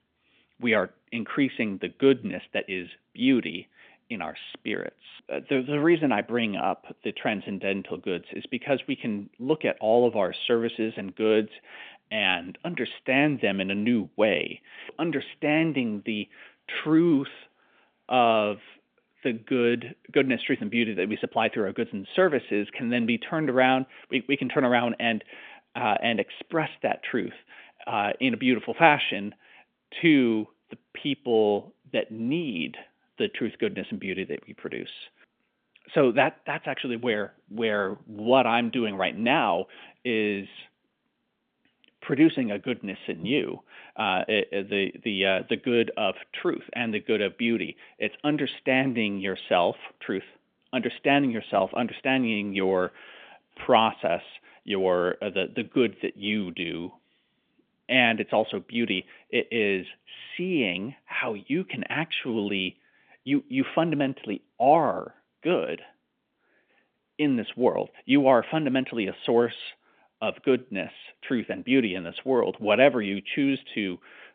we are increasing the goodness that is beauty in our spirits the, the reason i bring up the transcendental goods is because we can look at all of our services and goods and understand them in a new way understanding the truth of the good goodness truth and beauty that we supply through our goods and services can then be turned around we, we can turn around and, uh, and express that truth uh, in a beautiful fashion to the people that need the truth, goodness, and beauty that we produce. So that that's actually where where what I'm doing right now is producing a goodness in you, uh, it, the the, uh, the good of truth and the good of beauty. It's understanding yourself, truth, understanding yourself, understanding your process, your uh, the, the good that you do, and it's also beauty. It is seeing how you can actually. You, you fundamentally are good in this world. You are fundamentally a source of goodness, truth, and beauty in this world. Whatever you choose to